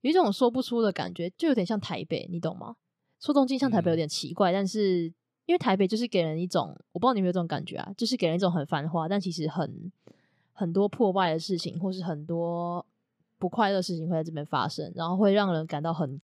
有一种说不出的感觉，就有点像台北，你懂吗？说东京像台北有点奇怪，但是因为台北就是给人一种，我不知道你有没有这种感觉啊，就是给人一种很繁华，但其实很很多破败的事情，或是很多。不快乐的事情会在这边发生，然后会让人感到很